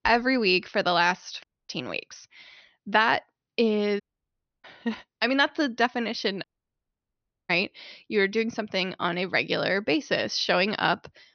every week for the last 14 weeks. That is I mean that's the definition right? You're doing something on a regular basis, showing up